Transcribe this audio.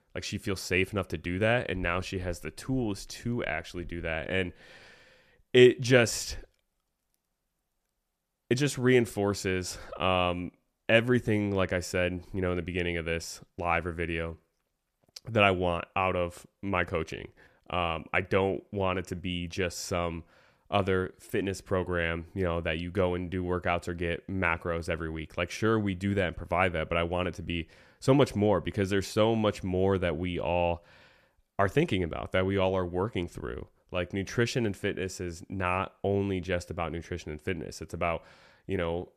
like she feels safe enough to do that and now she has the tools to actually do that and it just it just reinforces um everything like I said you know in the beginning of this live or video that I want out of my coaching um I don't want it to be just some other fitness program you know that you go and do workouts or get macros every week like sure we do that and provide that but i want it to be so much more because there's so much more that we all are thinking about that we all are working through like nutrition and fitness is not only just about nutrition and fitness it's about you know